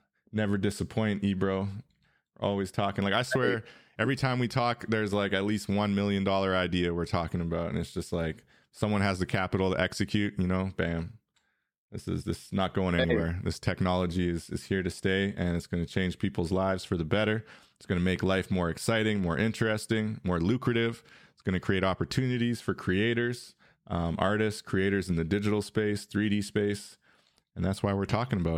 Never disappoint, Ebro. We're always talking. Like, I swear, every time we talk, there's like at least one million dollar idea we're talking about. And it's just like someone has the capital to execute, you know, bam. This is this is not going anywhere. This technology is, is here to stay, and it's going to change people's lives for the better. It's going to make life more exciting, more interesting, more lucrative. It's going to create opportunities for creators, um, artists, creators in the digital space, 3D space. And that's why we're talking